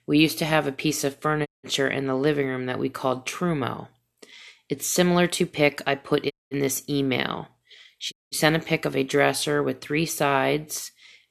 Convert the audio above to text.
we used to have a piece of furniture in the living room that we called Trumo. It's similar to pick. I put in this email. She sent a pic of a dresser with three sides,